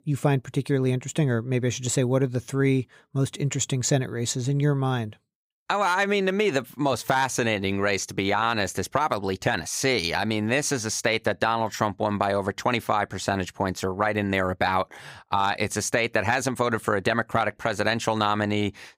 you find particularly interesting? Or maybe I should just say, what are the three most interesting Senate races in your mind? Well, I mean, to me, the most fascinating race, to be honest, is probably Tennessee. I mean, this is a state that Donald Trump won by over 25 percentage points or right in there about. Uh, it's a state that hasn't voted for a Democratic presidential nominee